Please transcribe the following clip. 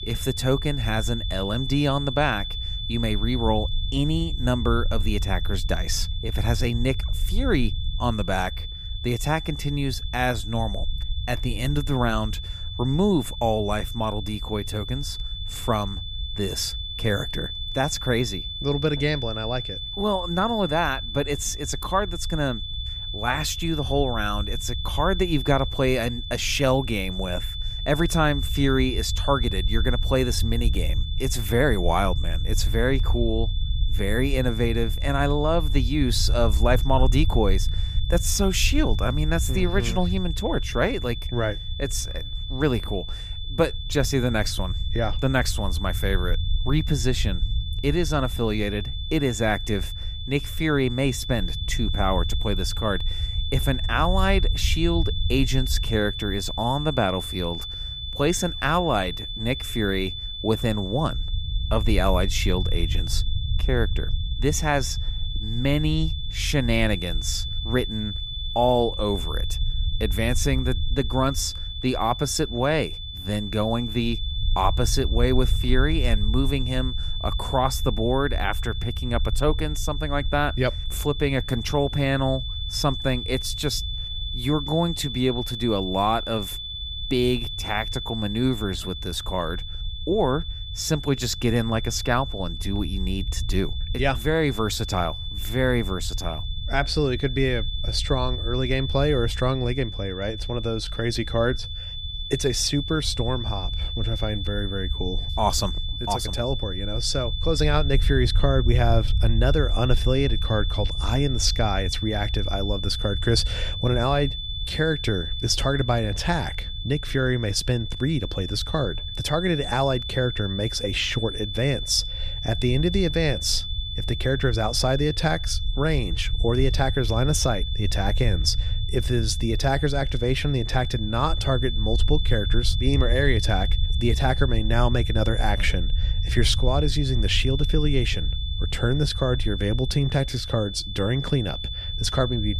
If the token has an LMD on the back, you may reroll any number of the attacker's dice. If it has a Nick Fury on the back, the attack continues as normal. At the end of the round, remove all Life Model decoy tokens from this character—that's crazy. A little bit of gambling, I like it. Well, not only that, but it's—it's it's a card that's going to last you the whole round. It's a card that you've got to play an, a shell game with every time Fury is targeted. You're going to play this mini game. It's very wild, man. It's very cool, very innovative, and I love the use of life model decoys. That's so Shield. I mean, that's the mm-hmm. original Human Torch, right? Like, right? It's really cool. But Jesse, the next one. Yeah. The next one's my favorite. Reposition. It is unaffiliated. It is active. Nick Fury may spend two power to play this card. If an allied shield agent's character is on the battlefield, place an allied Nick Fury within one of the allied shield agent's character. This has many shenanigans written all over it. Advancing the, the grunts the opposite way, then going the opposite way with fury and moving him across the board after picking up a token, something like that. Yep, flipping a control panel, something. It's just you're going to be able to do a lot of big tactical maneuvers with this card, or simply just get in like a scalpel and do what you need to do. It's yeah, very versatile. Very versatile. Absolutely. It could be a, a strong early game play or a strong late game play, right? It's one of those crazy cards. It's a super storm hop, which I find very, very cool. Awesome. It's awesome. like a teleport, you know? So, closing out Nick Fury's card, we have another unaffiliated card called Eye in the Sky. It's reactive. I love this card, Chris. When an allied character is targeted by an attack, Nick Fury may spend three to play this card. The targeted allied character makes a short advance. At the end of the advance, if the character is outside the attack's range or the attacker's line of sight, the attack ends. If it is the attacker's activation, the attack did not target multiple characters, beam or area attack, the attacker may now make another action. If your squad is using the shield affiliation, return this card to your available team tactics cards during cleanup. This card may be